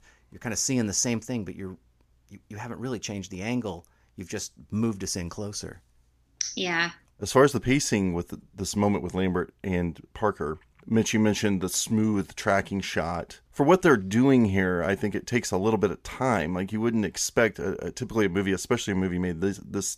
you're kind of seeing the same thing but you're you, you haven't really changed the angle you've just moved us in closer yeah as far as the pacing with this moment with lambert and parker Mitch, you mentioned the smooth tracking shot for what they're doing here i think it takes a little bit of time like you wouldn't expect a, a typically a movie especially a movie made this this